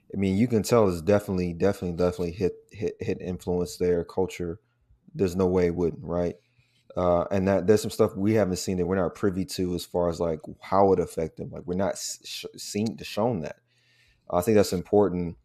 I mean you can tell it's definitely, definitely, definitely hit hit hit influence their culture. There's no way it wouldn't, right? Uh, and that there's some stuff we haven't seen that we're not privy to, as far as like how it affected. them. Like we're not sh- seen to shown that. I think that's important.